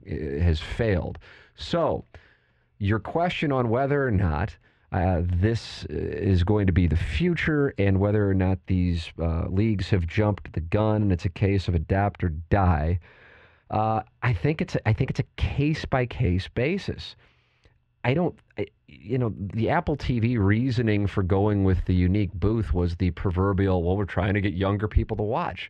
has failed. So, your question on whether or not. Uh, this is going to be the future, and whether or not these uh, leagues have jumped the gun, and it's a case of adapt or die. I think it's I think it's a case by case basis. I don't, I, you know, the Apple TV reasoning for going with the unique booth was the proverbial, well, we're trying to get younger people to watch.